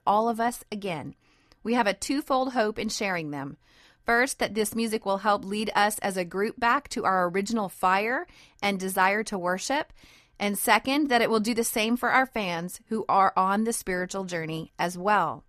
all of us again we have a twofold hope in sharing them first that this music will help lead us as a group back to our original fire and desire to worship and second that it will do the same for our fans who are on the spiritual journey as well